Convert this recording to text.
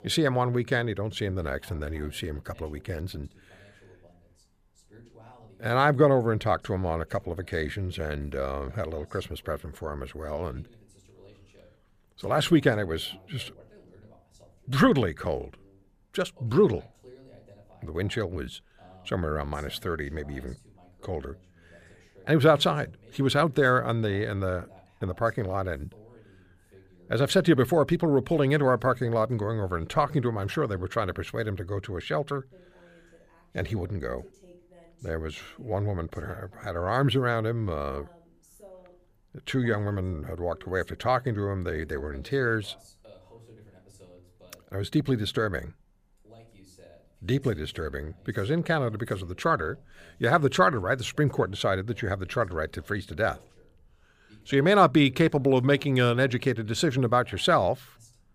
You see him one weekend, you don't see him the next, and then you see him a couple of weekends, and... And I've gone over and talked to him on a couple of occasions and uh, had a little Christmas present for him as well. And so last weekend it was just brutally cold, just brutal. The wind chill was somewhere around minus 30, maybe even colder. And he was outside. He was out there on the, in, the, in the parking lot. And as I've said to you before, people were pulling into our parking lot and going over and talking to him. I'm sure they were trying to persuade him to go to a shelter, and he wouldn't go. There was one woman put her had her arms around him. Uh, the two young women had walked away after talking to him. They they were in tears. It was deeply disturbing. Deeply disturbing because in Canada, because of the Charter, you have the Charter right. The Supreme Court decided that you have the Charter right to freeze to death. So you may not be capable of making an educated decision about yourself